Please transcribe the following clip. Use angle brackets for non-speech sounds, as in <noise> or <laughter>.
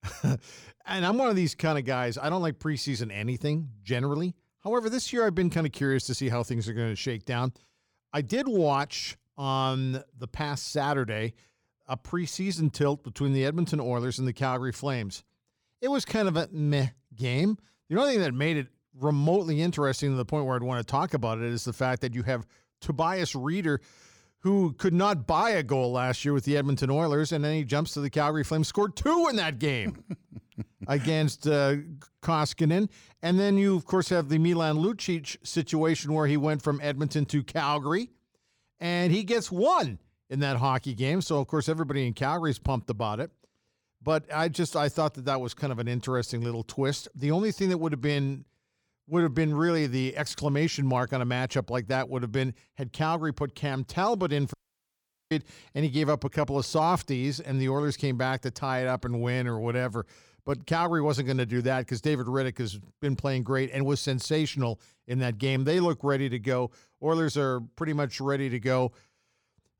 <laughs> and I'm one of these kind of guys. I don't like preseason anything generally. However, this year I've been kind of curious to see how things are going to shake down. I did watch on the past Saturday a preseason tilt between the Edmonton Oilers and the Calgary Flames. It was kind of a meh game. The only thing that made it remotely interesting to the point where I'd want to talk about it is the fact that you have Tobias Reeder, who could not buy a goal last year with the Edmonton Oilers, and then he jumps to the Calgary Flames, scored two in that game <laughs> against uh, Koskinen. And then you, of course, have the Milan Lucic situation where he went from Edmonton to Calgary, and he gets one in that hockey game. So, of course, everybody in Calgary's pumped about it but i just i thought that that was kind of an interesting little twist the only thing that would have been would have been really the exclamation mark on a matchup like that would have been had calgary put cam talbot in for period and he gave up a couple of softies and the oilers came back to tie it up and win or whatever but calgary wasn't going to do that because david riddick has been playing great and was sensational in that game they look ready to go oilers are pretty much ready to go